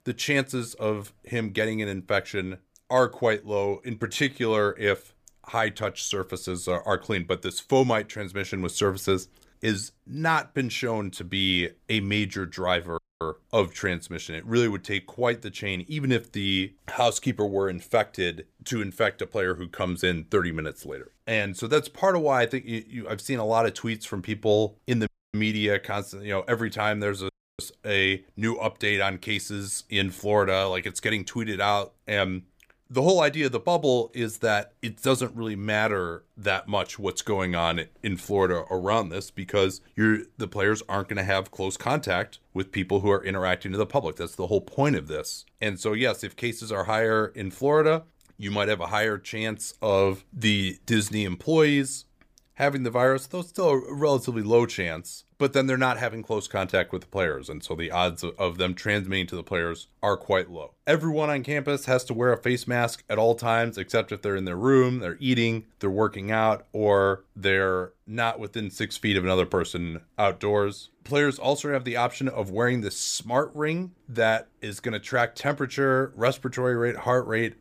The chances of him getting an infection are quite low, in particular if high touch surfaces are, are cleaned. But this fomite transmission with surfaces is not been shown to be a major driver of transmission. It really would take quite the chain even if the housekeeper were infected to infect a player who comes in 30 minutes later. And so that's part of why I think you, you I've seen a lot of tweets from people in the media constantly, you know, every time there's a, a new update on cases in Florida, like it's getting tweeted out and um, the whole idea of the bubble is that it doesn't really matter that much what's going on in Florida around this because you're, the players aren't going to have close contact with people who are interacting with the public. That's the whole point of this. And so, yes, if cases are higher in Florida, you might have a higher chance of the Disney employees having the virus, though still a relatively low chance. But then they're not having close contact with the players. And so the odds of them transmitting to the players are quite low. Everyone on campus has to wear a face mask at all times, except if they're in their room, they're eating, they're working out, or they're not within six feet of another person outdoors. Players also have the option of wearing the smart ring that is going to track temperature, respiratory rate, heart rate,